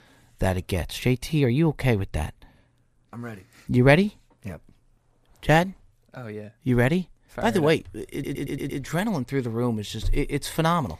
that it gets. JT, are you okay with that? I'm ready. You ready? Yep. Yeah. Chad Oh yeah. You ready? By the way, it. adrenaline through the room is just—it's it, phenomenal.